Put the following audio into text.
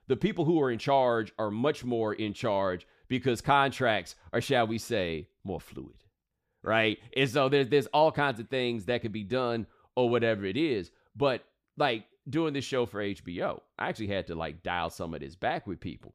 the people who are in charge are much more in charge because contracts are, shall we say, more fluid. Right. And so there's there's all kinds of things that could be done or whatever it is. But like doing this show for HBO, I actually had to like dial some of this back with people.